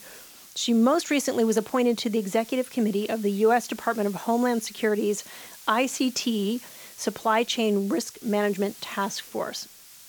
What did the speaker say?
She most recently was appointed to the executive committee of the U.S. Department of Homeland Security's ICT Supply Chain Risk Management Task Force.